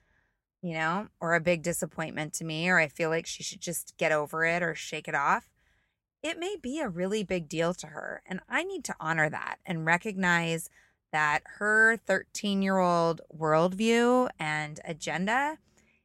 you know, or a big disappointment to me, or I feel like she should just get over it or shake it off, it may be a really big deal to her. And I need to honor that and recognize that her thirteen year old worldview and agenda